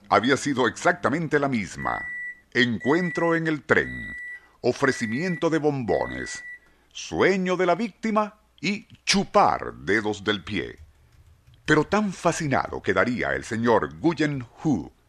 Había sido exactamente la misma. Encuentro en el tren, ofrecimiento de bombones, sueño de la víctima y chupar dedos del pie. Pero tan fascinado quedaría el señor Guyen Hu